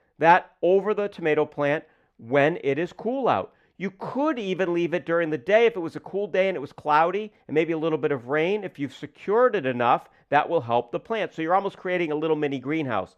that over the tomato plant when it is cool out. You could even leave it during the day if it was a cool day and it was cloudy and maybe a little bit of rain. If you've secured it enough, that will help the plant. So you're almost creating a little mini greenhouse.